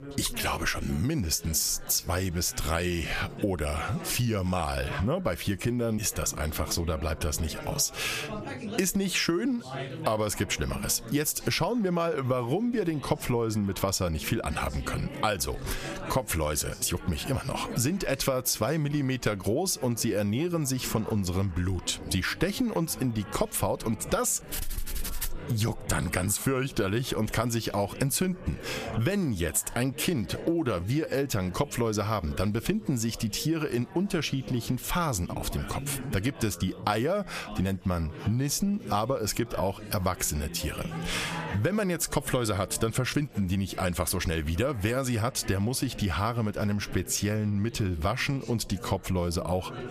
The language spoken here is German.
Ich glaube schon mindestens zwei bis drei oder viermal. Mal. Ne? bei vier Kindern ist das einfach so. Da bleibt das nicht aus. Ist nicht schön. Aber es gibt Schlimmeres. Jetzt schauen wir mal, warum wir den Kopfläusen mit Wasser nicht viel anhaben können. Also, Kopfläuse, es juckt mich immer noch, sind etwa 2 mm groß und sie ernähren sich von unserem Blut. Sie stechen uns in die Kopfhaut und das. Juckt dann ganz fürchterlich und kann sich auch entzünden. Wenn jetzt ein Kind oder wir Eltern Kopfläuse haben, dann befinden sich die Tiere in unterschiedlichen Phasen auf dem Kopf. Da gibt es die Eier, die nennt man Nissen, aber es gibt auch erwachsene Tiere. Wenn man jetzt Kopfläuse hat, dann verschwinden die nicht einfach so schnell wieder. Wer sie hat, der muss sich die Haare mit einem speziellen Mittel waschen und die Kopfläuse auch